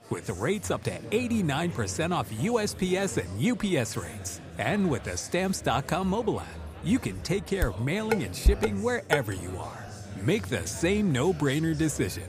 with rates up to 89% off USPS and UPS rates and with the Stamps.com mobile app. You can take care of mailing and shipping wherever you are. Make the same no brainer